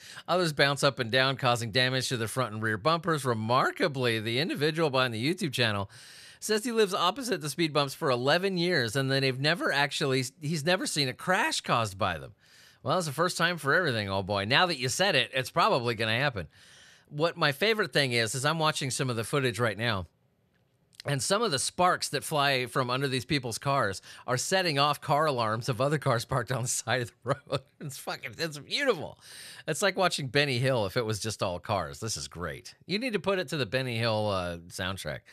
others bounce up and down causing damage to the front and rear bumpers remarkably the individual behind the youtube channel says he lives opposite the speed bumps for 11 years and then they've never actually he's never seen a crash caused by them well it's the first time for everything oh boy now that you said it it's probably gonna happen what my favorite thing is is I'm watching some of the footage right now, and some of the sparks that fly from under these people's cars are setting off car alarms of other cars parked on the side of the road. It's fucking. It's beautiful. It's like watching Benny Hill if it was just all cars. This is great. You need to put it to the Benny Hill uh, soundtrack.